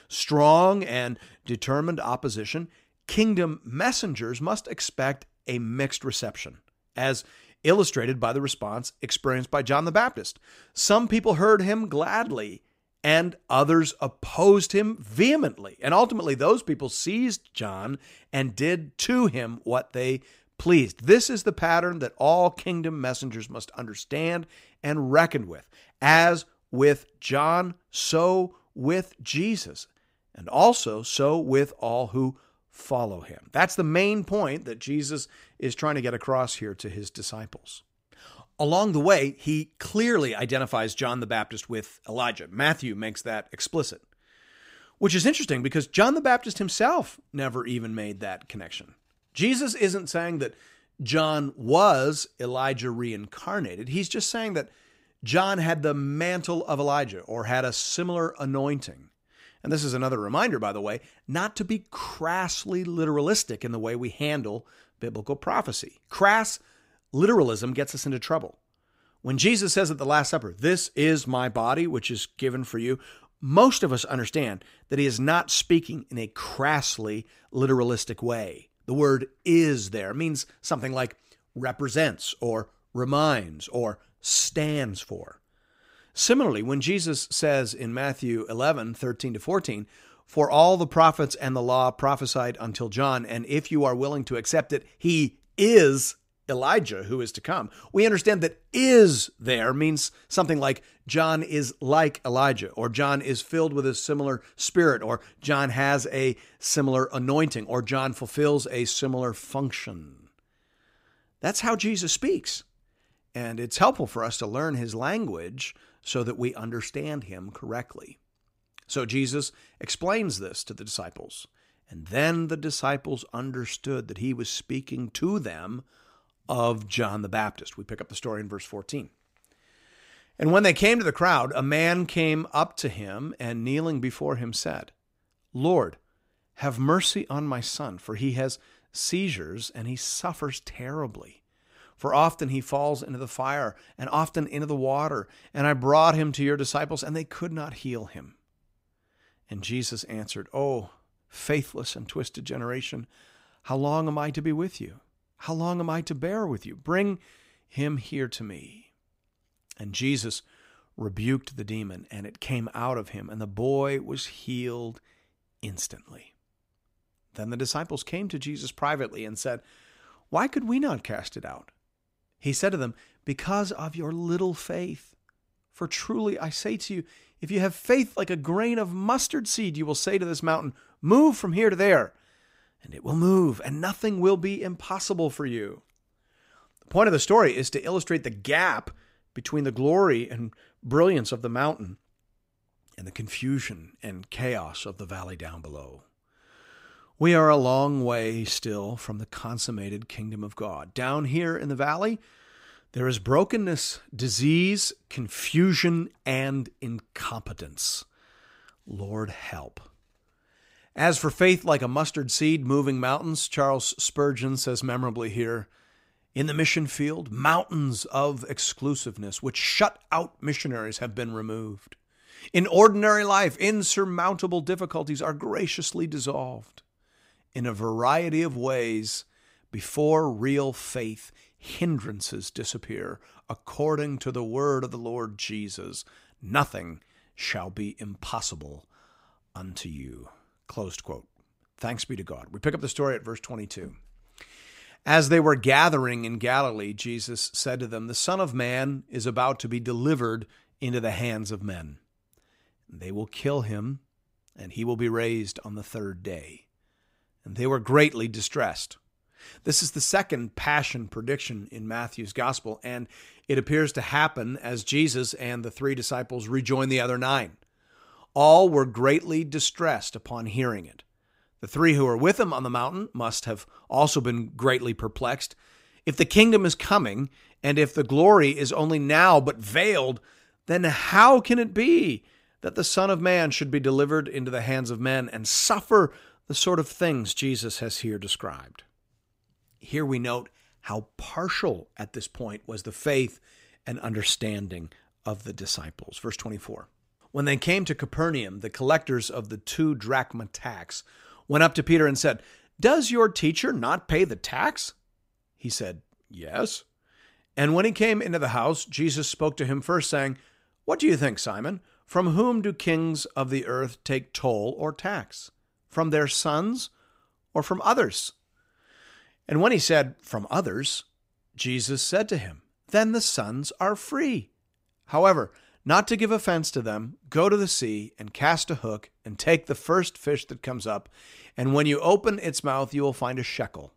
strong and determined opposition, kingdom messengers must expect. A mixed reception, as illustrated by the response experienced by John the Baptist. Some people heard him gladly, and others opposed him vehemently. And ultimately, those people seized John and did to him what they pleased. This is the pattern that all kingdom messengers must understand and reckon with. As with John, so with Jesus, and also so with all who. Follow him. That's the main point that Jesus is trying to get across here to his disciples. Along the way, he clearly identifies John the Baptist with Elijah. Matthew makes that explicit, which is interesting because John the Baptist himself never even made that connection. Jesus isn't saying that John was Elijah reincarnated, he's just saying that John had the mantle of Elijah or had a similar anointing. And this is another reminder, by the way, not to be crassly literalistic in the way we handle biblical prophecy. Crass literalism gets us into trouble. When Jesus says at the Last Supper, This is my body, which is given for you, most of us understand that he is not speaking in a crassly literalistic way. The word is there means something like represents or reminds or stands for. Similarly, when Jesus says in Matthew 11, 13 to 14, For all the prophets and the law prophesied until John, and if you are willing to accept it, he is Elijah who is to come, we understand that is there means something like John is like Elijah, or John is filled with a similar spirit, or John has a similar anointing, or John fulfills a similar function. That's how Jesus speaks. And it's helpful for us to learn his language. So that we understand him correctly. So Jesus explains this to the disciples. And then the disciples understood that he was speaking to them of John the Baptist. We pick up the story in verse 14. And when they came to the crowd, a man came up to him and kneeling before him said, Lord, have mercy on my son, for he has seizures and he suffers terribly. For often he falls into the fire, and often into the water. And I brought him to your disciples, and they could not heal him. And Jesus answered, Oh, faithless and twisted generation, how long am I to be with you? How long am I to bear with you? Bring him here to me. And Jesus rebuked the demon, and it came out of him, and the boy was healed instantly. Then the disciples came to Jesus privately and said, Why could we not cast it out? He said to them, Because of your little faith. For truly I say to you, if you have faith like a grain of mustard seed, you will say to this mountain, Move from here to there. And it will move, and nothing will be impossible for you. The point of the story is to illustrate the gap between the glory and brilliance of the mountain and the confusion and chaos of the valley down below. We are a long way still from the consummated kingdom of God. Down here in the valley, there is brokenness, disease, confusion, and incompetence. Lord help. As for faith like a mustard seed moving mountains, Charles Spurgeon says memorably here In the mission field, mountains of exclusiveness which shut out missionaries have been removed. In ordinary life, insurmountable difficulties are graciously dissolved. In a variety of ways, before real faith hindrances disappear. According to the word of the Lord Jesus, nothing shall be impossible unto you. Closed quote. Thanks be to God. We pick up the story at verse 22. As they were gathering in Galilee, Jesus said to them, The Son of Man is about to be delivered into the hands of men. They will kill him, and he will be raised on the third day. And they were greatly distressed. This is the second Passion prediction in Matthew's Gospel, and it appears to happen as Jesus and the three disciples rejoin the other nine. All were greatly distressed upon hearing it. The three who were with him on the mountain must have also been greatly perplexed. If the kingdom is coming, and if the glory is only now but veiled, then how can it be that the Son of Man should be delivered into the hands of men and suffer? The sort of things Jesus has here described. Here we note how partial at this point was the faith and understanding of the disciples. Verse 24: When they came to Capernaum, the collectors of the two drachma tax went up to Peter and said, Does your teacher not pay the tax? He said, Yes. And when he came into the house, Jesus spoke to him first, saying, What do you think, Simon? From whom do kings of the earth take toll or tax? From their sons or from others? And when he said, From others, Jesus said to him, Then the sons are free. However, not to give offense to them, go to the sea and cast a hook and take the first fish that comes up, and when you open its mouth, you will find a shekel.